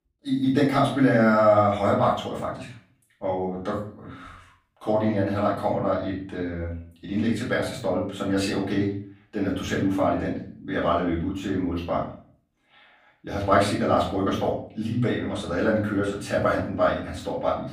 I, i den kamp spiller jeg højre bak, tror jeg faktisk. Og der, øh, kort ind i anden halvleg kommer der et, øh, et indlæg til Berses Stolp, som jeg ser okay, den er totalt ufarlig, den vil jeg bare lade løbe ud til målspark. Jeg har bare ikke set, at Lars Brygger står lige bag ved mig, så da alle andre kører, så taber han den bare ind. Han står bare lige